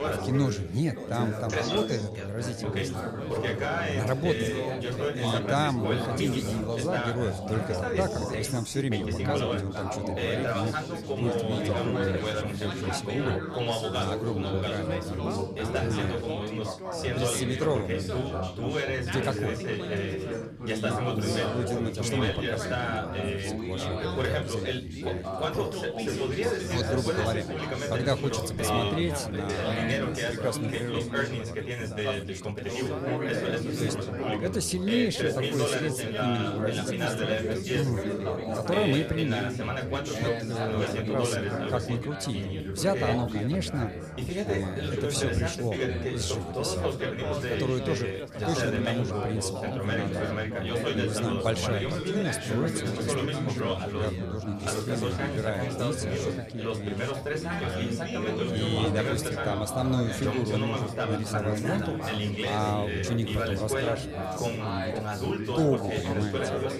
А в кино же нет, там, там работает эта выразительность. Она работает. И там мы хотим видеть глаза героев только тогда, когда, если нам все время их показывать, и он там что-то говорит, но вы будете видеть огромные шевелящиеся губы на огромном экране, да, там, 30-метровом или там, где какой. И ну, вы будете думать, а что мне показывают этого, как говорится, губошлепа, который пузыри там надувает. Вот, грубо говоря, когда хочется посмотреть на там, прекрасную природу, которая вокруг него, там, или что-то еще. То есть, это сильнейшее такое средство именно выразительности, которое мы и применяем. Вот э, как раз как, как ни крути. Взято оно, конечно, э, это все пришло из живописи, которую тоже. Точно по тому же принципу, она там, не знаю, большая картина строится вот из таких же, когда художник эскизами набирает лица, еще какие-то вещи, да. И, допустим, там основную фигуру он может нарисовать контур, а ученик потом раскрашивает там какую-нибудь тогу, понимаете,